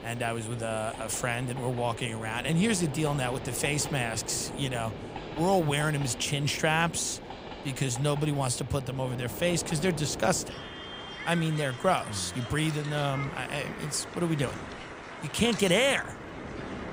And I was with a, a friend and we're walking around. And here's the deal now with the face masks you know, we're all wearing them as chin straps because nobody wants to put them over their face because they're disgusting. I mean, they're gross. You breathe in them. It's what are we doing? You can't get air.